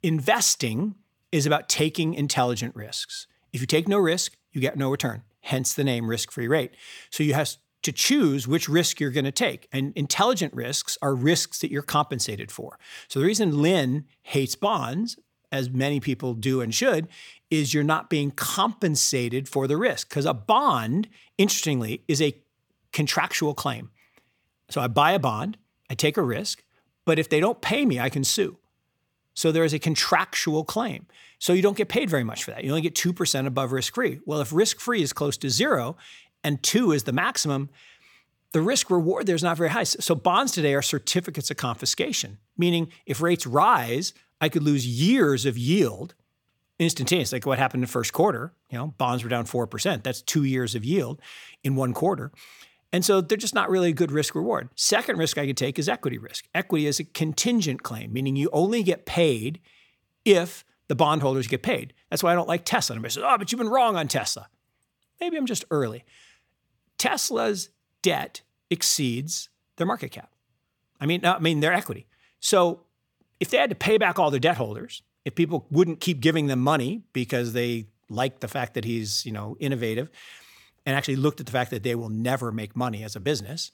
Investing is about taking intelligent risks. If you take no risk, you get no return, hence the name risk free rate. So, you have to choose which risk you're going to take. And intelligent risks are risks that you're compensated for. So, the reason Lynn hates bonds, as many people do and should, is you're not being compensated for the risk. Because a bond, interestingly, is a contractual claim. So I buy a bond, I take a risk, but if they don't pay me, I can sue. So there is a contractual claim. So you don't get paid very much for that. You only get 2% above risk-free. Well, if risk-free is close to 0 and 2 is the maximum, the risk reward there's not very high. So bonds today are certificates of confiscation, meaning if rates rise, I could lose years of yield instantaneous like what happened in the first quarter, you know, bonds were down 4%. That's 2 years of yield in one quarter. And so they're just not really a good risk reward. Second risk I could take is equity risk. Equity is a contingent claim, meaning you only get paid if the bondholders get paid. That's why I don't like Tesla. And I says, Oh, but you've been wrong on Tesla. Maybe I'm just early. Tesla's debt exceeds their market cap. I mean, I mean their equity. So if they had to pay back all their debt holders, if people wouldn't keep giving them money because they like the fact that he's you know innovative. And actually, looked at the fact that they will never make money as a business.